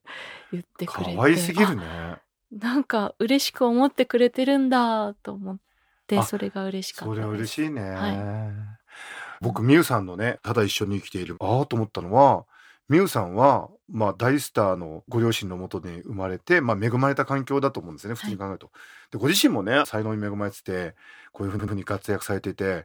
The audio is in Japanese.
言ってくれて。かいすぎるね。なんか嬉しく思ってくれてるんだと思ってそれが嬉しかったそれは嬉しいね、はい、僕ミュウさんのねただ一緒に生きているああと思ったのはミュウさんは、まあ、大スターのご両親のもとに生まれて、まあ、恵まれた環境だと思うんですね普通に考えると。はい、でご自身もね才能に恵まれててこういうふうに活躍されてて